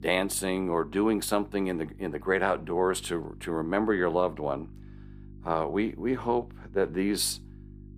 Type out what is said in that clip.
dancing or doing something in the, in the great outdoors to, to remember your loved one uh, we, we hope that these,